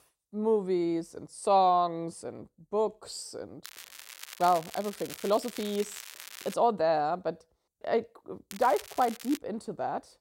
movies and songs and books and well, everything philosophies. It's all there, but I dive quite deep into that